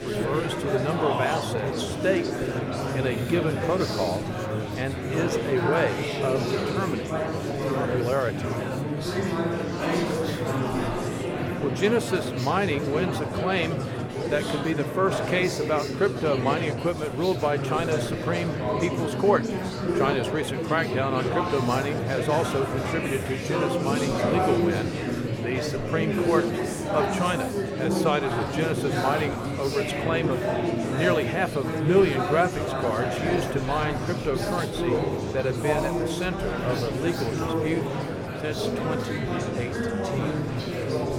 refers to the number of assets staked in a given protocol and is a way of determining popularity well genesis mining wins a claim that could be the first case about crypto mining equipment ruled by china's supreme people's court china's recent crackdown on crypto mining has also contributed to genesis mining's legal win the supreme court of china has sided with genesis mining over its claim of Nearly half a million graphics cards used to mine cryptocurrency that have been at the center of a legal dispute since 2018.